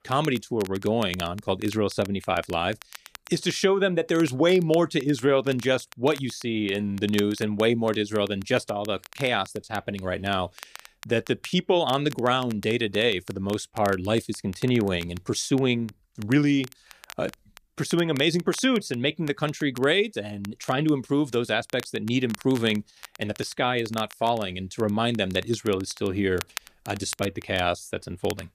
comedy tour we're going on called Israel '75 Live is to show them that there is way more to israel than just what you see in the news and way more to israel than just all the chaos that's happening right now that the people on the ground day to day for the most part life is continuing and pursuing really uh, pursuing amazing pursuits and making the country great and trying to improve those aspects that need improving and that the sky is not falling and to remind them that israel is still here uh, despite the chaos that's unfolding